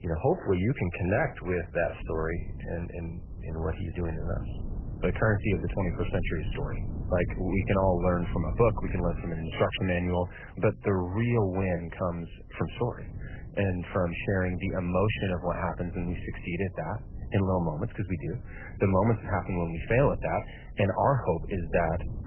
you know? Hopefully, you can connect with that story and and in what He's doing in us. The currency of the twenty first century is story. Like, we can all learn from a book. We can learn from an instruction manual. But the real win comes from story and from sharing the emotion of what happens when we succeed at that in little moments, because we do. The moments that happen when we fail at that. And our hope is that